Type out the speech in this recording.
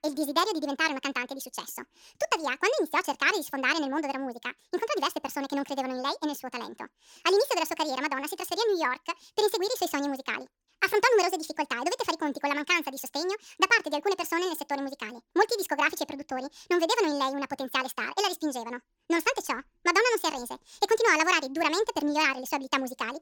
e il desiderio di diventare una cantante di successo. Tuttavia, quando iniziò a cercare di sfondare nel mondo della musica, incontrò diverse persone che non credevano in lei e nel suo talento. All'inizio della sua carriera, Madonna si trasferì a New York per inseguire i suoi sogni musicali. Affrontò numerose difficoltà e dovette fare i conti con la mancanza di sostegno da parte di alcune persone nel settore musicale. Molti discografici e produttori non vedevano in lei una potenziale star e la respingevano. Nonostante ciò, Madonna non si arrese e continuò a lavorare duramente per migliorare le sue abilità musicali